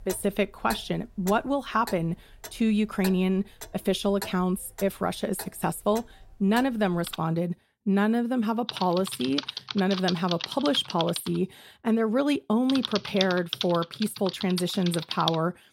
question what will happen to Ukrainian official accounts if Russia is successful? None of them responded. None of them have a policy. None of them have a published policy. And they're really only prepared for peaceful transitions of power